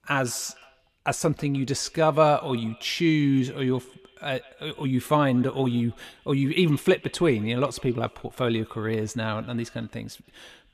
as as something you discover or you choose or you uh, or you find or you or you even flip between you know lots of people have portfolio careers now and, and these kind of things